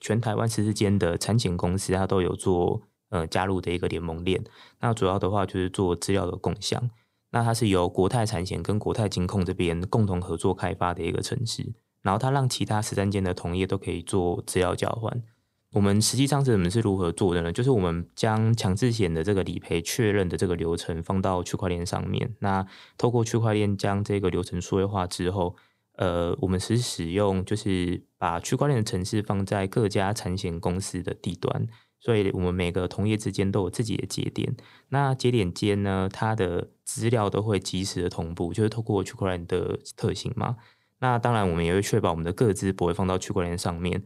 全台湾市之间的产险公司，它都有做呃加入的一个联盟链。那主要的话就是做资料的共享。那它是由国泰产险跟国泰金控这边共同合作开发的一个城市。然后它让其他十三间的同业都可以做资料交换。我们实际上是我们是如何做的呢？就是我们将强制险的这个理赔确认的这个流程放到区块链上面。那透过区块链将这个流程数字化之后，呃，我们是使用就是把区块链的程式放在各家产险公司的地端，所以我们每个同业之间都有自己的节点。那节点间呢，它的资料都会及时的同步，就是透过区块链的特性嘛。那当然，我们也会确保我们的各资不会放到区块链上面，